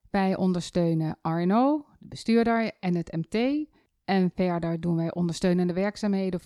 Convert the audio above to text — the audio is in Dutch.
Wij ondersteunen Arno, de bestuurder, en het MT. En verder doen wij ondersteunende werkzaamheden